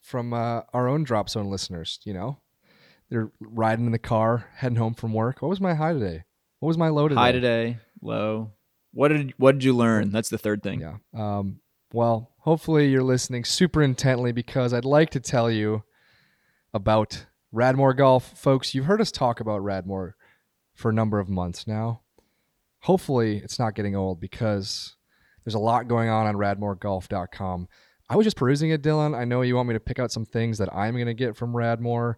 from uh, our own drop zone listeners, you know they're riding in the car, heading home from work. What was my high today? what was my low today high today low what did what did you learn that's the third thing yeah um, well, hopefully you're listening super intently because I'd like to tell you about Radmore golf folks you've heard us talk about Radmore for a number of months now. hopefully it's not getting old because there's a lot going on on radmoregolf.com. I was just perusing it, Dylan. I know you want me to pick out some things that I'm going to get from Radmore.